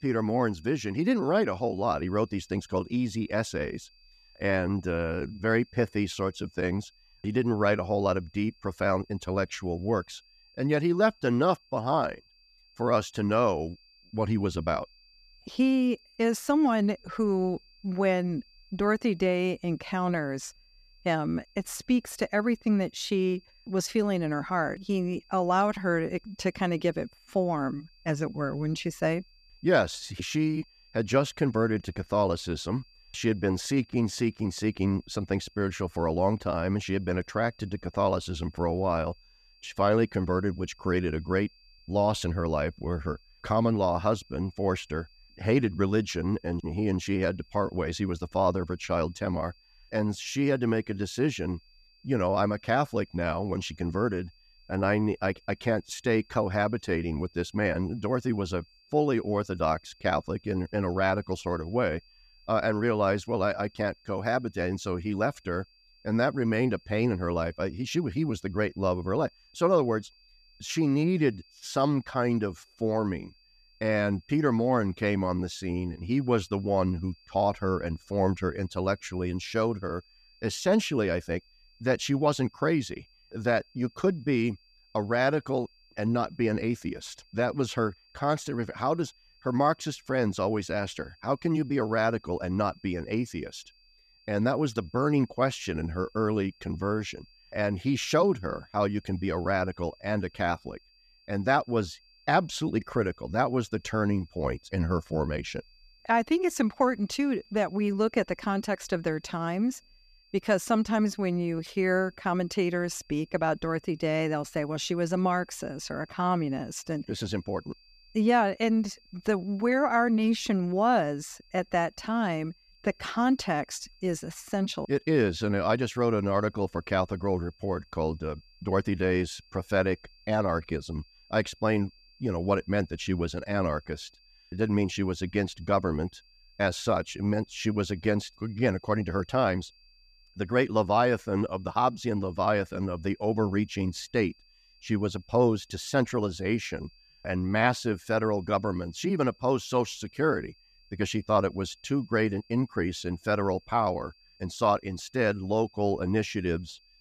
Peter Morin's vision, he didn't write a whole lot. He wrote these things called easy essays and uh, very pithy sorts of things. He didn't write a whole lot of deep, profound intellectual works. And yet he left enough behind for us to know what he was about. He is someone who, when Dorothy Day encounters, him, it speaks to everything that she was feeling in her heart. He allowed her to, to kind of give it form, as it were, wouldn't you say? Yes. She had just converted to Catholicism. She had been seeking, seeking, seeking something spiritual for a long time, and she had been attracted to Catholicism for a while. She finally converted, which created a great loss in her life where her common law husband, Forster, hated religion, and he and she had to part ways. He was the father of her child, Temar. And she had to make a decision. You know, I'm a Catholic now when she converted, and I, I, I can't stay cohabitating with this man. Dorothy was a fully Orthodox Catholic in, in a radical sort of way uh, and realized, well, I, I can't cohabitate. And so he left her. And that remained a pain in her life. I, he, she, he was the great love of her life. So, in other words, she needed some kind of forming and peter morin came on the scene and he was the one who taught her and formed her intellectually and showed her essentially i think that she wasn't crazy that you could be a radical and not be an atheist that was her constant. how does her marxist friends always asked her how can you be a radical and not be an atheist and that was the burning question in her early conversion and he showed her how you can be a radical and a catholic and that was absolutely critical that was the turning point in her formation i think it's important too that we look at the context of their times because sometimes when you hear commentators speak about dorothy day they'll say well she was a marxist or a communist and this is important yeah and the where our nation was at that time the context is essential. it is and i just wrote an article for catholic world report called uh, dorothy day's prophetic anarchism i explain you know what it meant that she was an anarchist it didn't mean she was against government as such it meant she was against again according to her times the great leviathan of the hobbesian leviathan of the overreaching state. she was opposed to centralization and massive federal governments. she even opposed social security because she thought it was too great an increase in federal power and sought instead local initiatives